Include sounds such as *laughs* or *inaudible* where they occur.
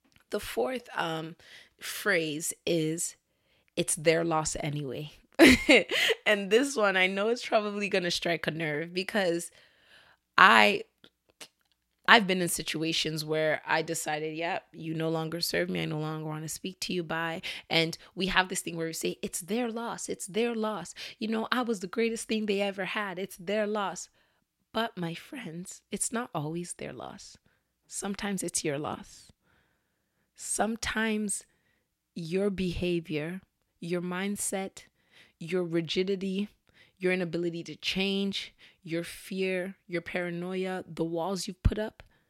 The fourth um phrase is it's their loss anyway. *laughs* and this one I know it's probably gonna strike a nerve because I I've been in situations where I decided, yep, you no longer serve me, I no longer want to speak to you by. And we have this thing where we say, It's their loss, it's their loss. You know, I was the greatest thing they ever had, it's their loss. But my friends, it's not always their loss sometimes it's your loss sometimes your behavior your mindset your rigidity your inability to change your fear your paranoia the walls you've put up